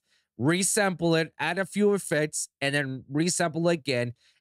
resample it, add a few effects, and then resample again